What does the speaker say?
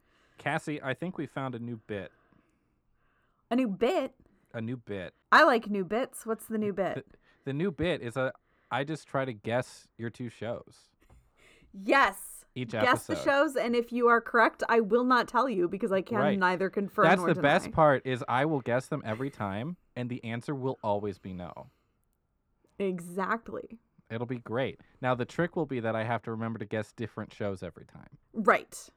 Cassie, I think we found a new bit. A new bit? A new bit. I like new bits. What's the new bit? The, the new bit is a. I just try to guess your two shows. Yes. Each episode. guess the shows, and if you are correct, I will not tell you because I can right. neither confirm. That's nor the deny. best part. Is I will guess them every time, and the answer will always be no. Exactly. It'll be great. Now the trick will be that I have to remember to guess different shows every time. Right.